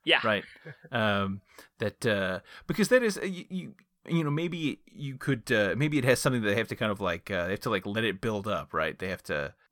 Yeah. Right. um, that uh, because that is you, you you know maybe you could uh, maybe it has something that they have to kind of like uh, they have to like let it build up right. They have to